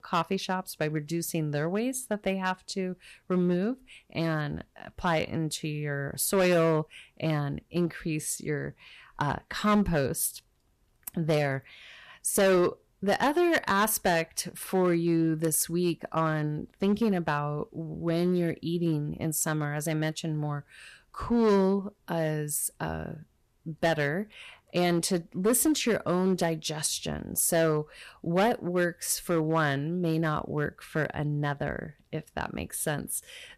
coffee shops by reducing their waste that they have to remove and apply it into your soil and increase your uh, compost there. So the other aspect for you this week on thinking about when you're eating in summer, as I mentioned, more cool as uh, better, and to listen to your own digestion. So what works for one may not work for another, if that makes sense.